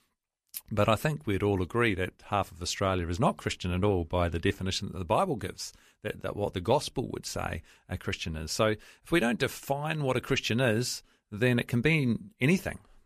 But I think we'd all agree that half of Australia is not Christian at all by the definition that the Bible gives, that, that what the gospel would say a Christian is. So if we don't define what a Christian is, then it can be anything.